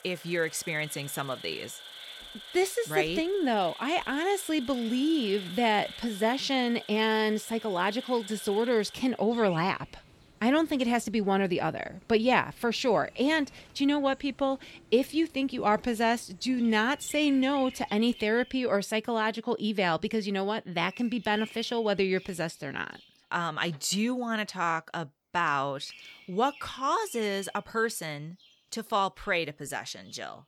if you're experiencing some of these. This is right? the thing, though. I honestly believe that possession and psychological disorders can overlap. I don't think it has to be one or the other, but yeah, for sure. And do you know what, people? If you think you are possessed, do not say no to any therapy or psychological eval because you know what—that can be beneficial whether you're possessed or not. Um, I do want to talk about what causes a person to fall prey to possession, Jill.